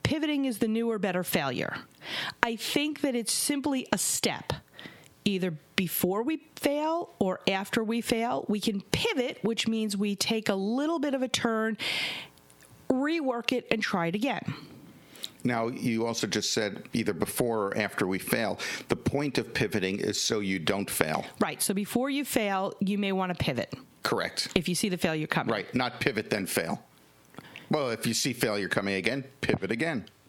Pivoting is the newer, better failure. I think that it's simply a step, either before we fail or after we fail. We can pivot, which means we take a little bit of a turn, rework it, and try it again. Now, you also just said either before or after we fail. The point of pivoting is so you don't fail. Right. So before you fail, you may want to pivot. Correct. If you see the failure coming. Right. Not pivot, then fail. Well, if you see failure coming again, pivot again.